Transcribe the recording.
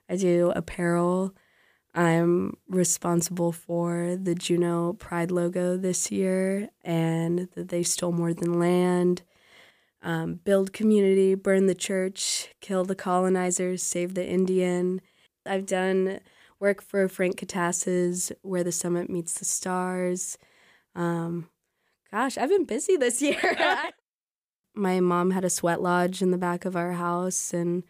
I do apparel. I'm responsible for the Juno Pride logo this year, and that they stole more than land, um, build community, burn the church, kill the colonizers, save the Indian. I've done work for Frank Katass's where the summit meets the stars. Um, gosh, I've been busy this year. My mom had a sweat lodge in the back of our house, and